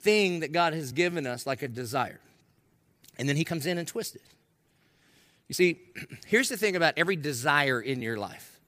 thing that God has given us, like a desire, and then he comes in and twists it. You see, here's the thing about every desire in your life.